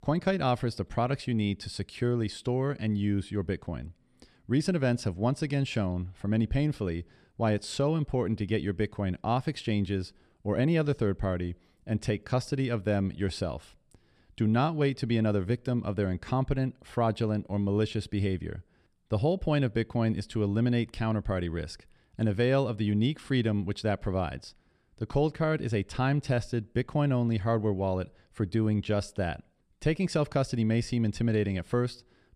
CoinKite offers the products you need to securely store and use your Bitcoin. Recent events have once again shown, for many painfully, why it's so important to get your Bitcoin off exchanges or any other third party and take custody of them yourself. Do not wait to be another victim of their incompetent, fraudulent, or malicious behavior. The whole point of Bitcoin is to eliminate counterparty risk and avail of the unique freedom which that provides. The Cold Card is a time tested Bitcoin only hardware wallet for doing just that. Taking self custody may seem intimidating at first,